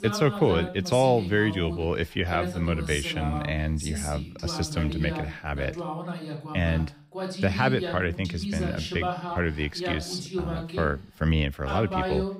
it's so cool. It, it's all very doable if you have the motivation and you have a system to make it a habit. And the habit part, I think, has been a big part of the excuse uh, for for me and for a lot of people.